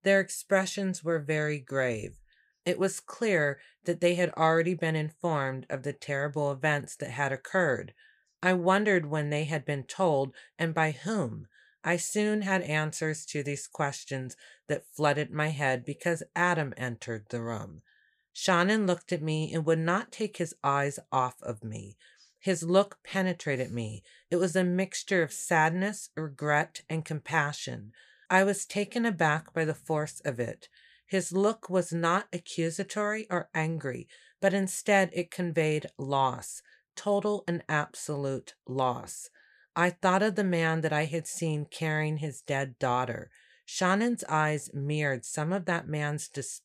Their expressions were very grave. It was clear that they had already been informed of the terrible events that had occurred. I wondered when they had been told and by whom. I soon had answers to these questions that flooded my head because Adam entered the room. Shannon looked at me and would not take his eyes off of me. His look penetrated me. It was a mixture of sadness, regret, and compassion. I was taken aback by the force of it. His look was not accusatory or angry, but instead it conveyed loss, total and absolute loss. I thought of the man that I had seen carrying his dead daughter. Shannon's eyes mirrored some of that man's